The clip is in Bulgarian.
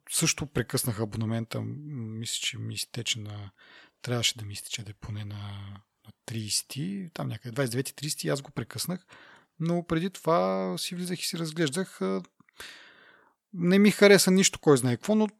също прекъснах абонамента. Мисля, че ми изтече на. Трябваше да ми изтече да поне на. 30, там някъде 29-30 аз го прекъснах, но преди това си влизах и си разглеждах не ми хареса нищо, кой знае какво, но